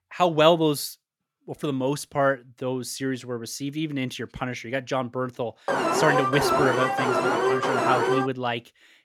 how well those, well for the most part, those series were received, even into your Punisher. You got John Bernthal starting to whisper about things about the Punisher and how he would like